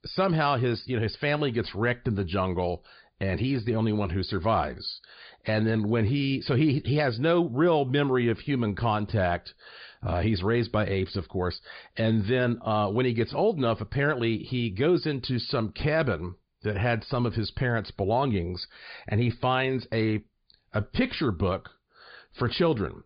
somehow his you know his family gets wrecked in the jungle, and he's the only one who survives. And then when he so he he has no real memory of human contact. Uh, he's raised by apes, of course. And then uh, when he gets old enough, apparently he goes into some cabin that had some of his parents' belongings, and he finds a a picture book. For children